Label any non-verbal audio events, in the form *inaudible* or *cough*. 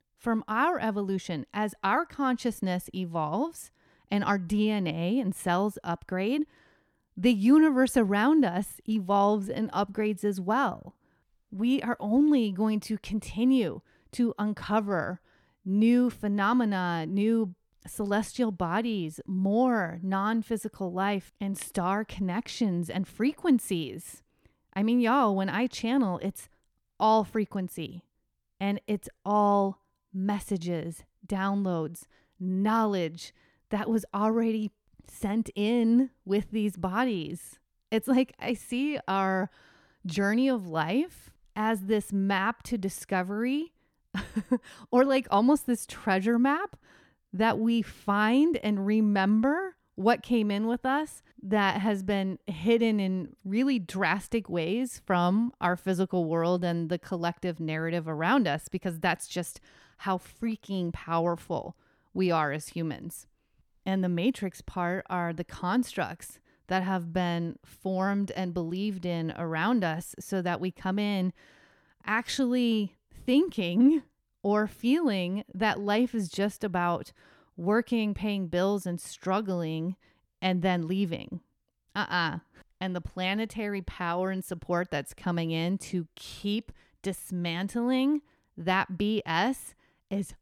from our evolution. As our consciousness evolves and our DNA and cells upgrade, the universe around us evolves and upgrades as well. We are only going to continue to uncover. New phenomena, new celestial bodies, more non physical life and star connections and frequencies. I mean, y'all, when I channel, it's all frequency and it's all messages, downloads, knowledge that was already sent in with these bodies. It's like I see our journey of life as this map to discovery. *laughs* or, like, almost this treasure map that we find and remember what came in with us that has been hidden in really drastic ways from our physical world and the collective narrative around us, because that's just how freaking powerful we are as humans. And the matrix part are the constructs that have been formed and believed in around us so that we come in actually. Thinking or feeling that life is just about working, paying bills, and struggling, and then leaving. Uh uh. And the planetary power and support that's coming in to keep dismantling that BS is